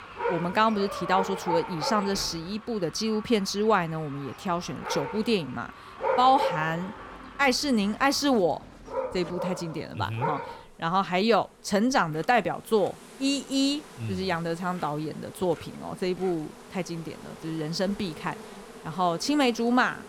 我们刚刚不是提到说，除了以上这十一部的纪录片之外呢，我们也挑选了九部电影嘛，包含《爱是您，爱是我》这一部太经典了吧，嗯哦、然后还有《成长的代表作一一》就是杨德昌导演的作品哦，嗯、这一部太经典了，就是人生必看，然后《青梅竹马